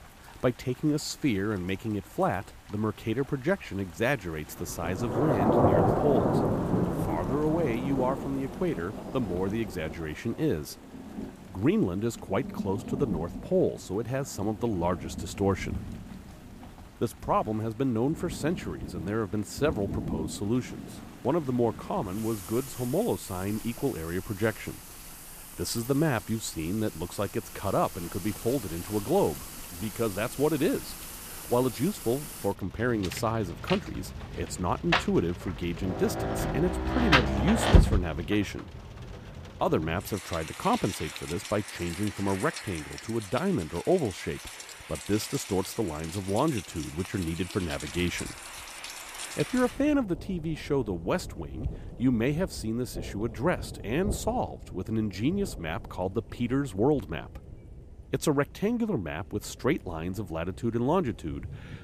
By taking a sphere and making it flat, the Mercator projection exaggerates the size of land near the poles. The farther away you are from the equator, the more the exaggeration is. Greenland is quite close to the North Pole, so it has some of the largest distortion. This problem has been known for centuries and there have been several proposed solutions. One of the more common was Goode's homolosine equal-area projection. This is the map you've seen that looks like it's cut up and could be folded into a globe because that's what it is. While it's useful for comparing the size of countries, it's not intuitive for gauging distance and it's pretty much useless for navigation. Other maps have tried to compensate for this by changing from a rectangle to a diamond or oval shape, but this distorts the lines of longitude which are needed for navigation. If you're a fan of the TV show The West Wing, you may have seen this issue addressed and solved with an ingenious map called the Peters World Map. It's a rectangular map with straight lines of latitude and longitude,